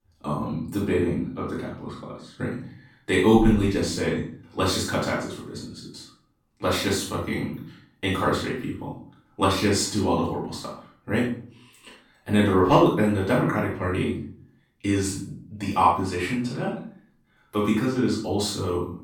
um, the bidding of the capitalist class right they openly just say, let's just cut taxes for businesses. Let's just fucking incarcerate people. Let's just do all the horrible stuff. Right. And then the republic and the democratic party is the opposition to that. But because it is also